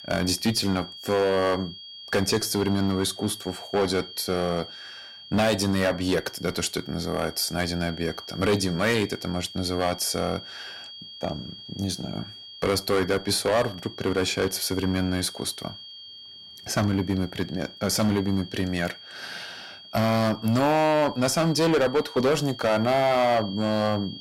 действительно в контекст современного искусства входят найденный объект, да, то, что это называется, найденный объект, там, ready-made это может называться там, не знаю, простой, да, писсуар, вдруг превращается в современное искусство. Самый любимый предмет самый любимый пример. Но на самом деле работа художника, она